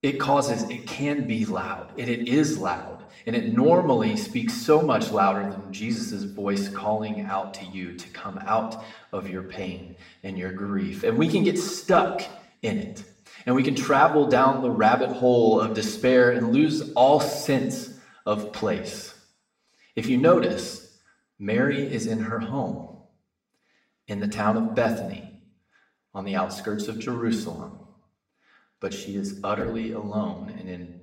it causes, it can be loud. And it, it is loud. And it normally speaks so much louder than Jesus' voice calling out to you to come out of your pain and your grief. And we can get stuck in it. And we can travel down the rabbit hole of despair and lose all sense of place. If you notice, Mary is in her home in the town of Bethany on the outskirts of Jerusalem, but she is utterly alone and in